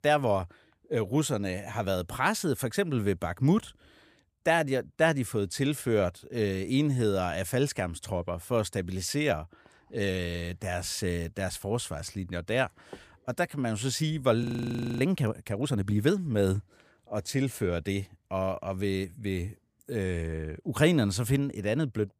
der hvor øh, russerne har været presset, for eksempel ved Bakhmut, der har de, de fået tilført øh, enheder af faldskærmstropper for at stabilisere øh, deres, øh, deres forsvarslinjer der. Og der kan man jo så sige, hvor længe kan, kan russerne blive ved med at tilføre det, og, og ved, ved øh, ukrainerne så finde et andet blødt